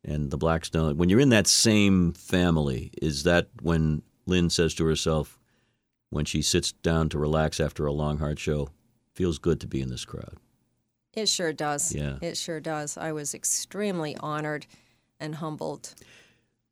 and the Blackstone when you're in that same family, is that when Lynn says to herself, when she sits down to relax after a long hard show feels good to be in this crowd It sure does, yeah. it sure does. I was extremely honored and humbled,